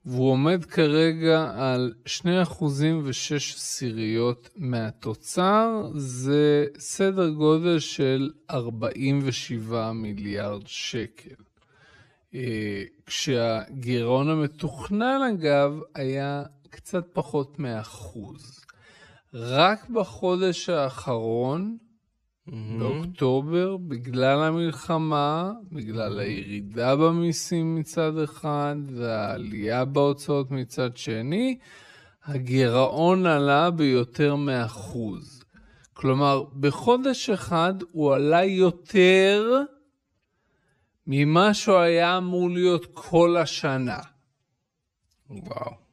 והוא עומד כרגע על 2 אחוזים ו-6 עשיריות מהתוצר, זה סדר גודל של 47 מיליארד שקל. כשהגירעון המתוכנן, אגב, היה קצת פחות מאחוז. רק בחודש האחרון, באוקטובר, בגלל המלחמה, בגלל הירידה במיסים מצד אחד, והעלייה בהוצאות מצד שני, הגירעון עלה ביותר מאחוז. כלומר, בחודש אחד הוא עלה יותר... ממה שהוא היה אמור להיות כל השנה. וואו.